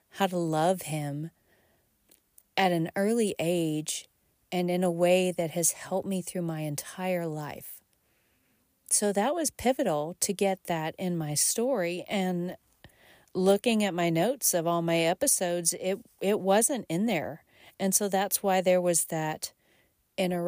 how to love him at an early age and in a way that has helped me through my entire life. So that was pivotal to get that in my story. And looking at my notes of all my episodes, it, it wasn't in there. And so that's why there was that